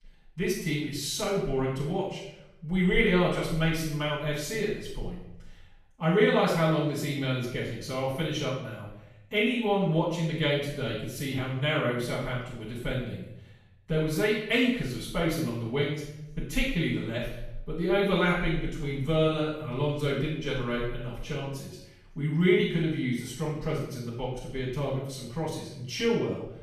This team is so boring to watch. We really are just Mason Mount FC at this point. I realise how long this email is getting, so I'll finish up now. Anyone watching the game today could see how narrow Southampton were defending. There was eight acres of space along the wings, particularly the left, but the overlapping between Werner and Alonso didn't generate enough chances. We really could have used a strong presence in the box to be a target for some crosses and Chilwell